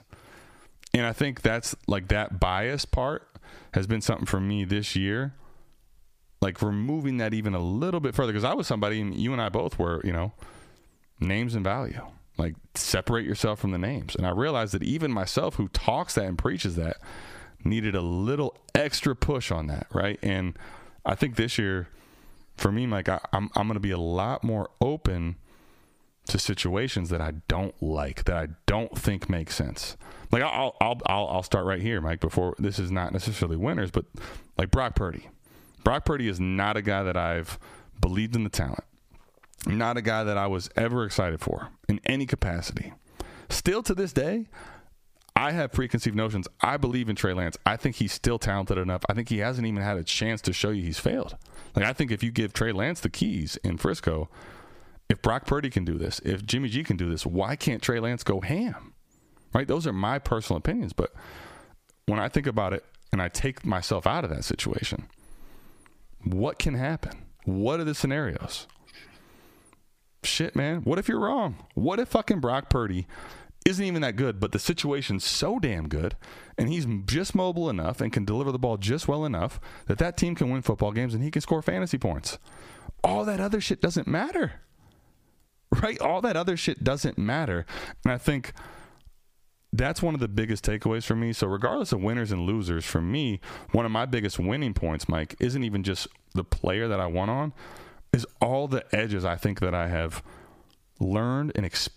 And I think that's like that bias part has been something for me this year. Like removing that even a little bit further. Cause I was somebody, and you and I both were, you know, names and value, like separate yourself from the names. And I realized that even myself, who talks that and preaches that, needed a little extra push on that. Right. And I think this year, for me, Mike, I, I'm, I'm going to be a lot more open to situations that I don't like, that I don't think make sense. Like I'll, I'll, I'll, I'll start right here, Mike, before this is not necessarily winners, but like Brock Purdy. Brock Purdy is not a guy that I've believed in the talent, not a guy that I was ever excited for in any capacity. Still to this day, I have preconceived notions I believe in Trey Lance. I think he's still talented enough. I think he hasn't even had a chance to show you he's failed. Like I think if you give Trey Lance the keys in Frisco, if Brock Purdy can do this, if Jimmy G can do this, why can't Trey Lance go ham? right Those are my personal opinions but when I think about it and I take myself out of that situation, what can happen? What are the scenarios? Shit, man. What if you're wrong? What if fucking Brock Purdy isn't even that good, but the situation's so damn good and he's just mobile enough and can deliver the ball just well enough that that team can win football games and he can score fantasy points? All that other shit doesn't matter. Right? All that other shit doesn't matter. And I think that's one of the biggest takeaways for me. So, regardless of winners and losers, for me, one of my biggest winning points, Mike, isn't even just. The player that I want on is all the edges I think that I have learned and